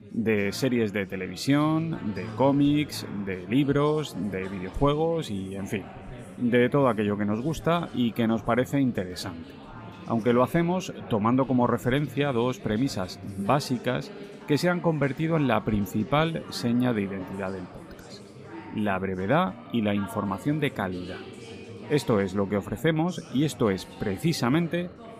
de series de televisión, de cómics, de libros, de videojuegos y en fin, de todo aquello que nos gusta y que nos parece interesante. Aunque lo hacemos tomando como referencia dos premisas básicas que se han convertido en la principal seña de identidad del podcast. La brevedad y la información de calidad. Esto es lo que ofrecemos y esto es precisamente